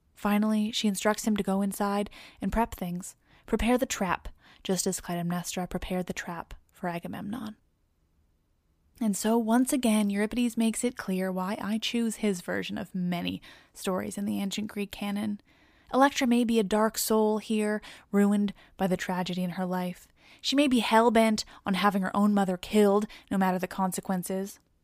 Finally, she instructs him to go inside and prep things. Prepare the trap, just as Clytemnestra prepared the trap for Agamemnon. And so, once again, Euripides makes it clear why I choose his version of many stories in the ancient Greek canon. Electra may be a dark soul here, ruined by the tragedy in her life. She may be hell bent on having her own mother killed, no matter the consequences.